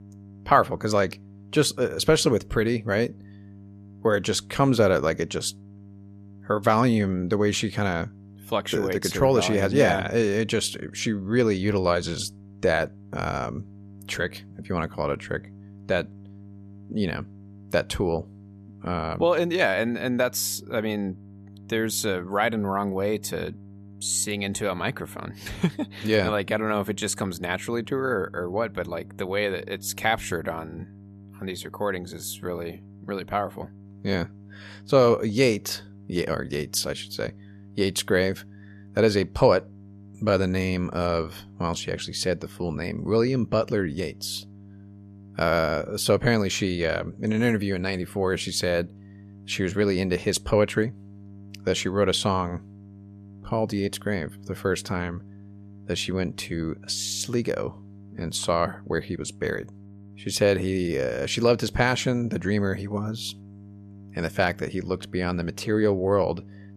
powerful because like just especially with pretty right where it just comes at it like it just her volume the way she kind of fluctuates the, the control that she volume. has yeah, yeah. It, it just she really utilizes that um trick if you want to call it a trick that you know that tool um, well and yeah and and that's i mean there's a right and wrong way to sing into a microphone yeah you know, like i don't know if it just comes naturally to her or, or what but like the way that it's captured on on these recordings is really really powerful yeah so yate yeah or yates i should say yates grave that is a poet by the name of, well, she actually said the full name, William Butler Yeats. Uh, so apparently, she, uh, in an interview in '94, she said she was really into his poetry. That she wrote a song, "Paul Yeats' Grave," the first time that she went to Sligo and saw where he was buried. She said he, uh, she loved his passion, the dreamer he was, and the fact that he looked beyond the material world